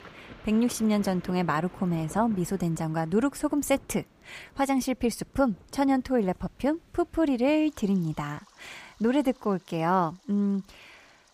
160년 전통의 마루코메에서 미소 된장과 누룩소금 세트. 화장실 필수품 천연 토일레 퍼퓸 푸프리를 드립니다. 노래 듣고 올게요. 음,